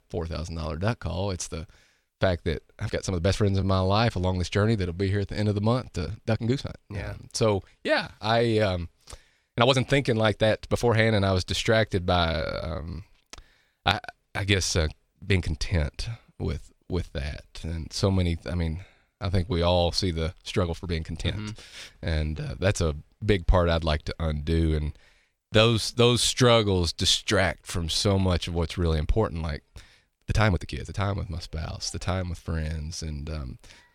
$4000 duck call it's the fact that i've got some of the best friends of my life along this journey that'll be here at the end of the month to duck and goose hunt yeah so yeah i um and i wasn't thinking like that beforehand and i was distracted by um i i guess uh, being content with with that and so many i mean i think we all see the struggle for being content mm-hmm. and uh, that's a big part i'd like to undo and those those struggles distract from so much of what's really important like the time with the kids the time with my spouse the time with friends and um,